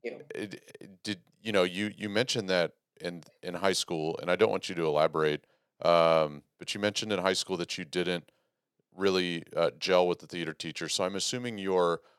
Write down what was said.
it, it did you know you you mentioned that in in high school and i don't want you to elaborate um but you mentioned in high school that you didn't Really uh, gel with the theater teacher, so I'm assuming your